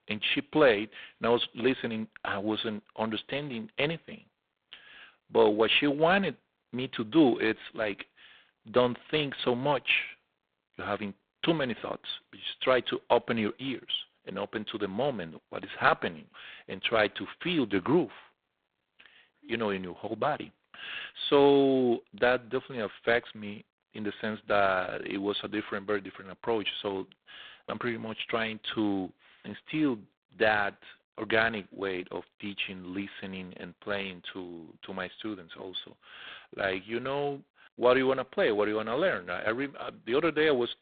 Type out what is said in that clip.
and she played and i was listening i wasn't understanding anything but what she wanted me to do it's like don't think so much you're having many thoughts you just try to open your ears and open to the moment what is happening and try to feel the groove you know in your whole body so that definitely affects me in the sense that it was a different very different approach so i'm pretty much trying to instill that organic way of teaching listening and playing to to my students also like you know what do you want to play? What do you want to learn? I, I rem- the other day, I was,